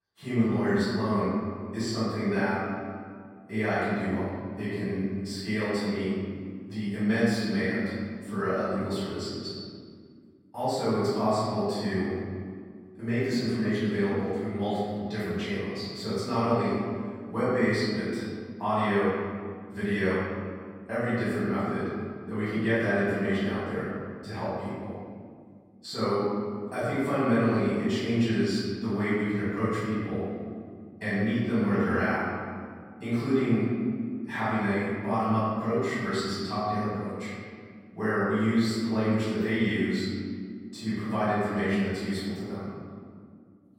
human lawyers alone, is something that AI can do well. It can scale to meet the immense demand for uh, legal services. Also, it's possible to make this information available through multiple different channels. So, it's not only web based, but audio, video, every different method that we can get that information out there to help people. So, I think fundamentally it changes the way we can approach people and meet them where they're at, including having a bottom-up approach versus a top-down approach where we use the language that they use to provide information that's useful to them.